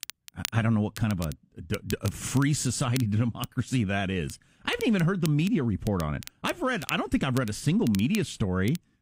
I don't know what kind of a, a free society democracy that is. I haven't even heard the media report on it. I've read, I don't think I've read a single media story